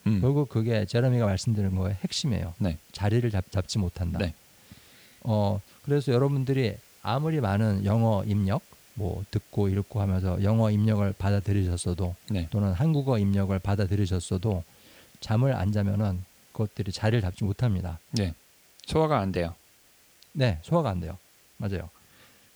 결국 그게 제라미가 말씀드린는 거의 핵심이에요. 네. 자리를 잡, 잡지 못한다. 네. 어, 그래서 여러분들이 아무리 많은 영어 입력, 뭐 듣고 읽고 하면서 영어 입력을 받아들이셨어도, 네. 또는 한국어 입력을 받아들이셨어도 잠을 안 자면은 그것들이 자리를 잡지 못합니다. 네. 소화가 안 돼요. 네, 소화가 안 돼요. 맞아요.